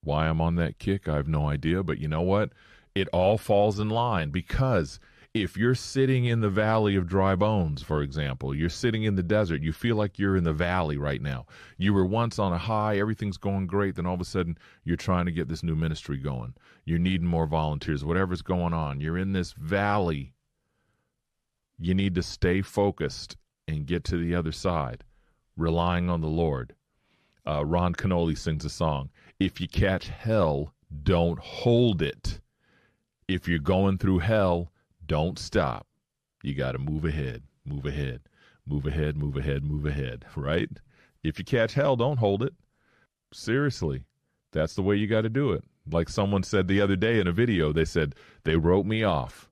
Why I'm on that kick, I have no idea. But you know what? It all falls in line because. If you're sitting in the Valley of Dry Bones, for example, you're sitting in the desert. You feel like you're in the Valley right now. You were once on a high, everything's going great. Then all of a sudden, you're trying to get this new ministry going. You're needing more volunteers. Whatever's going on, you're in this Valley. You need to stay focused and get to the other side, relying on the Lord. Uh, Ron Canole sings a song: If you catch hell, don't hold it. If you're going through hell. Don't stop. You got to move, move ahead, move ahead, move ahead, move ahead, move ahead, right? If you catch hell, don't hold it. Seriously, that's the way you got to do it. Like someone said the other day in a video, they said, they wrote me off,